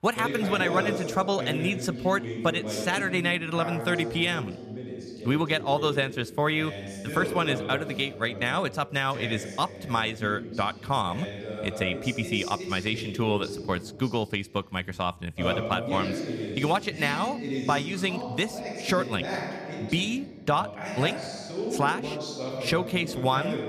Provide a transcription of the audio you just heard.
What happens when I run into trouble and need support but it's Saturday night at 11:30 p.m.? We will get all those answers for you. The first one is out of the gate right now. It's up now. It is optimizer.com. It's a PPC optimization tool that supports Google, Facebook, Microsoft and a few other platforms. You can watch it now by using this short link. B.link slash showcase one.